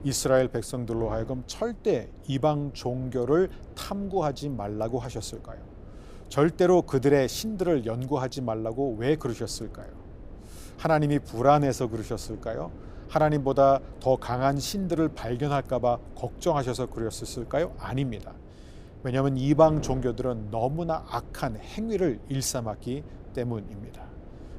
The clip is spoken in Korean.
이스라엘 백성들로 하여금 절대 이방 종교를 탐구하지 말라고 하셨을까요? 절대로 그들의 신들을 연구하지 말라고 왜 그러셨을까요? 하나님이 불안해서 그러셨을까요? 하나님보다 더 강한 신들을 발견할까봐 걱정하셔서 그러셨을까요? 아닙니다. 왜냐하면 이방 종교들은 너무나 악한 행위를 일삼았기 때문입니다.